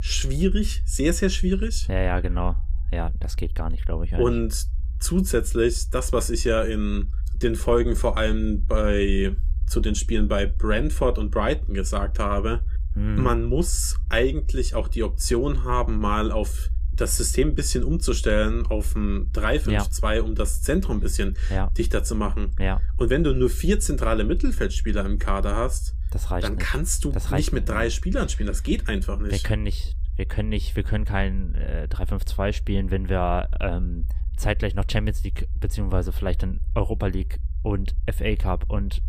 schwierig, sehr sehr schwierig. Ja ja genau, ja das geht gar nicht glaube ich. Eigentlich. Und zusätzlich das was ich ja in den Folgen vor allem bei zu den Spielen bei Brentford und Brighton gesagt habe, hm. man muss eigentlich auch die Option haben mal auf das System ein bisschen umzustellen auf ein 3-5-2, ja. um das Zentrum ein bisschen ja. dichter zu machen. Ja. Und wenn du nur vier zentrale Mittelfeldspieler im Kader hast, das dann nicht. kannst du das nicht mit drei Spielern spielen, das geht einfach nicht. Wir können nicht, wir können nicht, wir können kein äh, 3-5-2 spielen, wenn wir ähm, zeitgleich noch Champions League beziehungsweise vielleicht dann Europa League und FA Cup und